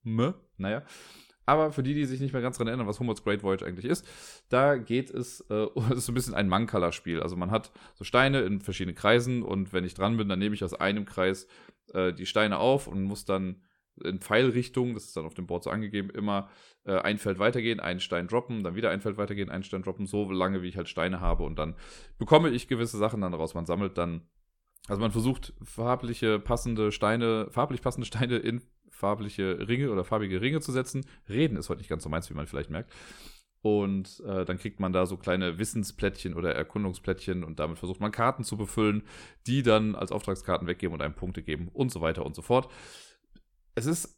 mh, naja. Aber für die, die sich nicht mehr ganz daran erinnern, was Humboldt's Great Voyage eigentlich ist, da geht es, äh, ist so ein bisschen ein Mancala-Spiel. Also man hat so Steine in verschiedenen Kreisen und wenn ich dran bin, dann nehme ich aus einem Kreis äh, die Steine auf und muss dann in Pfeilrichtung, das ist dann auf dem Board so angegeben, immer äh, ein Feld weitergehen, einen Stein droppen, dann wieder ein Feld weitergehen, einen Stein droppen, so lange, wie ich halt Steine habe und dann bekomme ich gewisse Sachen dann raus. Man sammelt dann, also man versucht farbliche passende Steine, farblich passende Steine in Farbliche Ringe oder farbige Ringe zu setzen. Reden ist heute nicht ganz so meins, wie man vielleicht merkt. Und äh, dann kriegt man da so kleine Wissensplättchen oder Erkundungsplättchen und damit versucht man Karten zu befüllen, die dann als Auftragskarten weggeben und einem Punkte geben und so weiter und so fort. Es ist